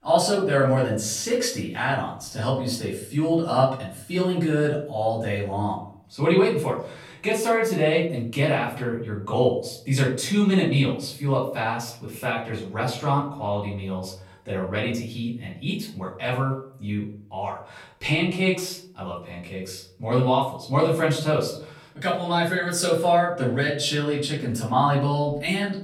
Also, there are more than 60 add ons to help you stay fueled up and feeling good all day long. So, what are you waiting for? Get started today and get after your goals. These are two minute meals, fuel up fast with Factor's restaurant quality meals that are ready to heat and eat wherever you are pancakes i love pancakes more than waffles more than french toast a couple of my favorites so far the red chili chicken tamale bowl and